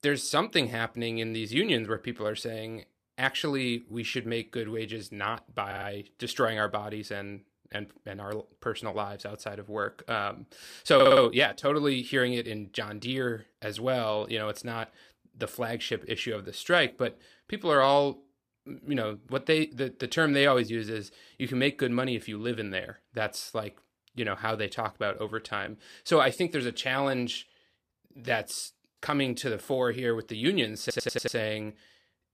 there's something happening in these unions where people are saying, actually, we should make good wages not by destroying our bodies and, and, and our personal lives outside of work. Um, so yeah, totally hearing it in John Deere, as well, you know, it's not the flagship issue of the strike, but people are all, you know, what they the, the term they always use is, you can make good money if you live in there. That's like, you know, how they talk about overtime. So I think there's a challenge that's Coming to the fore here with the union saying,